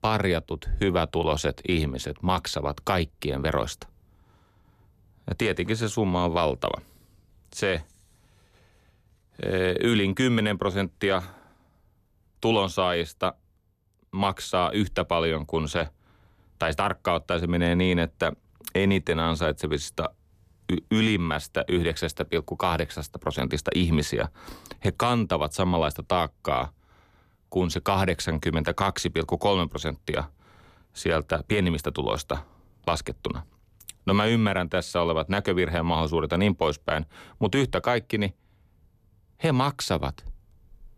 parjatut, hyvätuloset ihmiset maksavat kaikkien veroista. Ja tietenkin se summa on valtava. Se e, yli 10 prosenttia tulonsaajista maksaa yhtä paljon kuin se, tai tarkka ottaen se menee niin, että eniten ansaitsevista ylimmästä 9,8 prosentista ihmisiä, he kantavat samanlaista taakkaa kuin se 82,3 prosenttia sieltä pienimmistä tuloista laskettuna. No mä ymmärrän tässä olevat näkövirheen mahdollisuudet ja niin poispäin. Mutta yhtä kaikki, niin he maksavat.